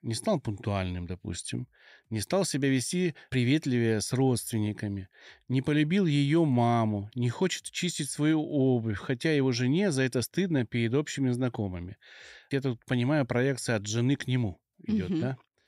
не стал пунктуальным, допустим, не стал себя вести приветливее с родственниками, не полюбил ее маму, не хочет чистить свою обувь, хотя его жене за это стыдно перед общими знакомыми. Я тут понимаю проекция от жены к нему идет, угу. да?